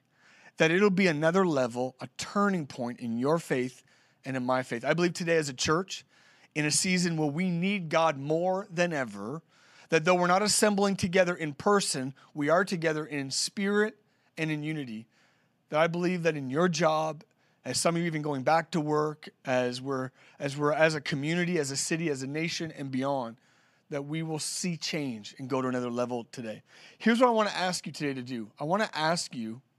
that it'll be another level, a turning point in your faith and in my faith. I believe today as a church, in a season where we need God more than ever that though we're not assembling together in person we are together in spirit and in unity that i believe that in your job as some of you even going back to work as we're as we're as a community as a city as a nation and beyond that we will see change and go to another level today here's what i want to ask you today to do i want to ask you